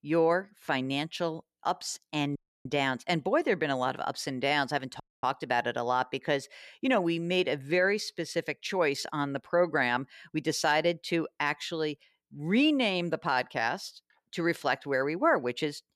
your financial ups and downs. And boy, there have been a lot of ups and downs. I haven't talked about it a lot because, you know, we made a very specific choice on the program. We decided to actually. Rename the podcast to reflect where we were, which is